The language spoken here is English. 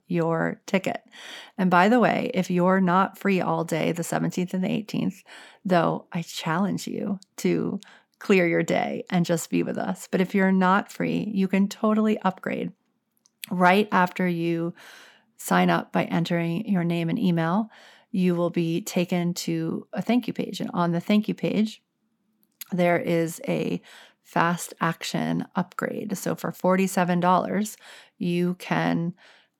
your ticket. And by the way, if you're not free all day, the 17th and the 18th, though, I challenge you to. Clear your day and just be with us. But if you're not free, you can totally upgrade. Right after you sign up by entering your name and email, you will be taken to a thank you page. And on the thank you page, there is a fast action upgrade. So for $47, you can